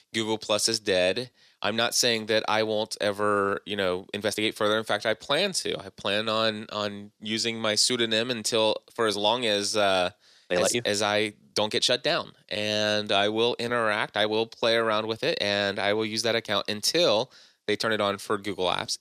Google Plus is dead. I'm not saying that I won't ever, you know, investigate further. In fact, I plan to. I plan on on using my pseudonym until for as long as uh they let as, you. as I don't get shut down. And I will interact. I will play around with it and I will use that account until they turn it on for google apps